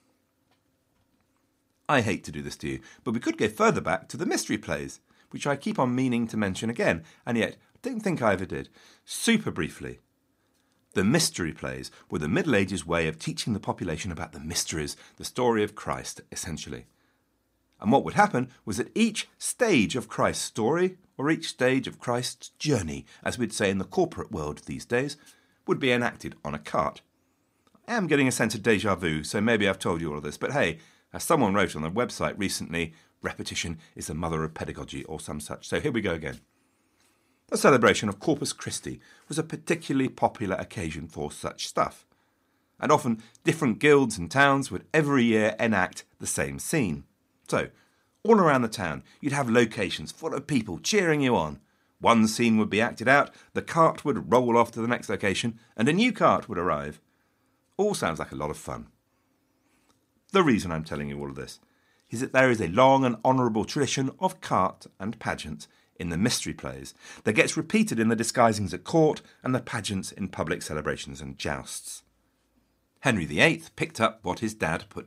I hate to do this to you, but we could go further back to the mystery plays, which I keep on meaning to mention again, and yet I don't think I ever did. Super briefly. The mystery plays were the Middle Ages' way of teaching the population about the mysteries, the story of Christ, essentially. And what would happen was that each stage of Christ's story, or each stage of Christ's journey, as we'd say in the corporate world these days, would be enacted on a cart. I am getting a sense of deja vu, so maybe I've told you all of this, but hey, as someone wrote on the website recently, repetition is the mother of pedagogy or some such. So here we go again. The celebration of Corpus Christi was a particularly popular occasion for such stuff. And often different guilds and towns would every year enact the same scene. So all around the town you'd have locations full of people cheering you on. One scene would be acted out, the cart would roll off to the next location, and a new cart would arrive. All sounds like a lot of fun. The reason I'm telling you all of this is that there is a long and honourable tradition of cart and pageant in the mystery plays that gets repeated in the disguisings at court and the pageants in public celebrations and jousts. Henry VIII picked up what his dad